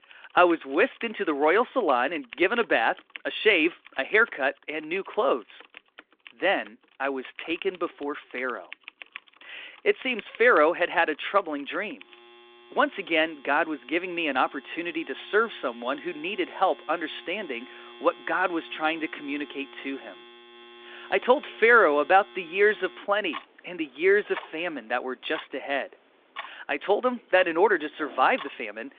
I was whisked into the royal salon and given a bath, a shave, a haircut, and new clothes. Then I was taken before Pharaoh. It seems Pharaoh had had a troubling dream. Once again, God was giving me an opportunity to serve someone who needed help understanding what God was trying to communicate to him. I told Pharaoh about the years of plenty and the years of famine that were just ahead. I told him that in order to survive the famine,